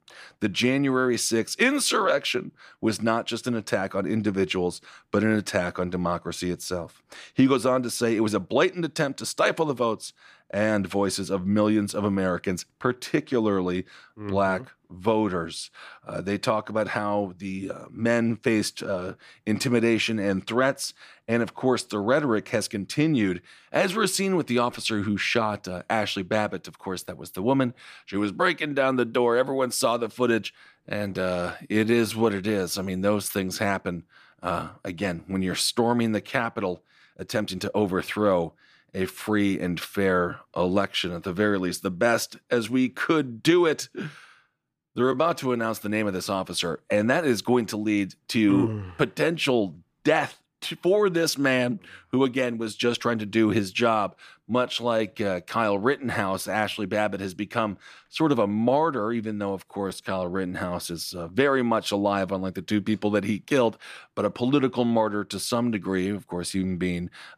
the January 6th insurrection was not just an attack on individuals, but an attack on democracy itself. He goes on to say, it was a blatant attempt to stifle the votes. And voices of millions of Americans, particularly mm-hmm. black voters. Uh, they talk about how the uh, men faced uh, intimidation and threats. And of course, the rhetoric has continued, as we're seeing with the officer who shot uh, Ashley Babbitt. Of course, that was the woman. She was breaking down the door. Everyone saw the footage. And uh, it is what it is. I mean, those things happen uh, again when you're storming the Capitol, attempting to overthrow. A free and fair election, at the very least, the best as we could do it. They're about to announce the name of this officer, and that is going to lead to potential death. For this man, who again was just trying to do his job, much like uh, Kyle Rittenhouse, Ashley Babbitt has become sort of a martyr, even though, of course, Kyle Rittenhouse is uh, very much alive, unlike the two people that he killed, but a political martyr to some degree. Of course, even being